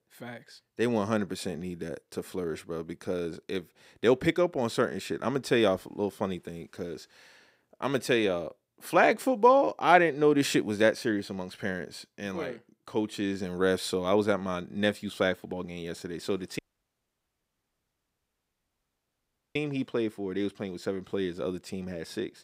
facts they 100% need that to flourish bro because if they'll pick up on certain shit i'm gonna tell y'all a little funny thing because i'm gonna tell y'all flag football I didn't know this shit was that serious amongst parents and like yeah. coaches and refs so I was at my nephew's flag football game yesterday so the team he played for they was playing with seven players the other team had six